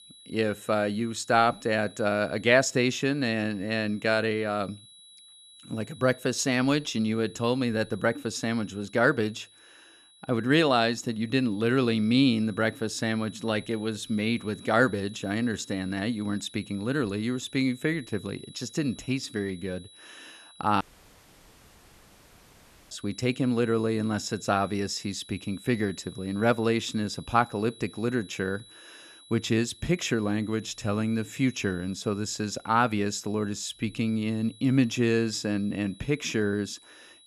if uh, you stopped at uh, a gas station and, and got a uh, like a breakfast sandwich and you had told me that the breakfast sandwich was garbage I would realize that you didn't literally mean the breakfast sandwich like it was made with garbage. I understand that. You weren't speaking literally, you were speaking figuratively. It just didn't taste very good. Uh us. We take him literally unless it's obvious he's speaking figuratively. And Revelation is apocalyptic literature which is picture language telling the future. And so this is obvious the Lord is speaking in images and and pictures.